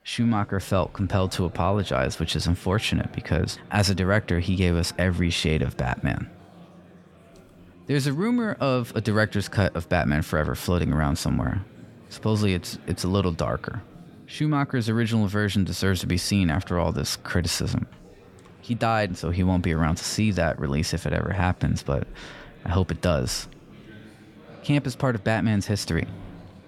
Schumacher felt compelled to apologize, which is unfortunate because, as a director, he gave us every shade of Batman. There's a rumor of a director's cut of Batman Forever floating around somewhere. Supposedly, it's, it's a little darker. Schumacher's original version deserves to be seen after all this criticism. He died, and so he won't be around to see that release if it ever happens, but I hope it does. Camp is part of Batman's history.